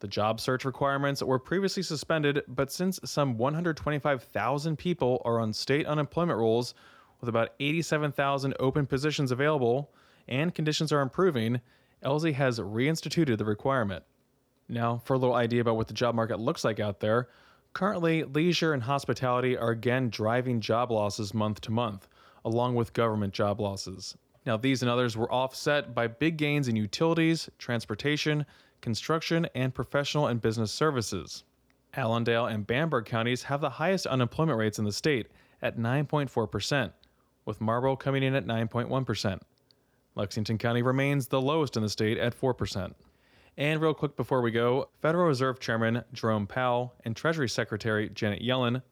The job search requirements were previously suspended, but since some 125,000 people are on state unemployment rules, with about 87,000 open positions available, and conditions are improving, Elsie has reinstituted the requirement. Now, for a little idea about what the job market looks like out there, currently leisure and hospitality are again driving job losses month to month, along with government job losses. Now, these and others were offset by big gains in utilities, transportation. Construction and professional and business services. Allendale and Bamberg counties have the highest unemployment rates in the state at 9.4%, with Marlboro coming in at 9.1%. Lexington County remains the lowest in the state at 4%. And real quick before we go, Federal Reserve Chairman Jerome Powell and Treasury Secretary Janet Yellen